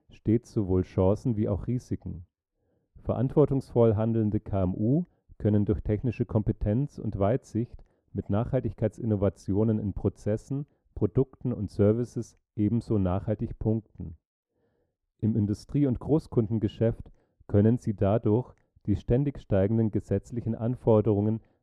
stets sowohl Chancen wie auch Risiken. Verantwortungsvoll handelnde KMU können durch technische Kompetenz und Weitsicht mit Nachhaltigkeitsinnovationen in Prozessen, Produkten und Services ebenso nachhaltig punkten. Im Industrie- und Großkundengeschäft können Sie dadurch die ständig steigenden gesetzlichen Anforderungen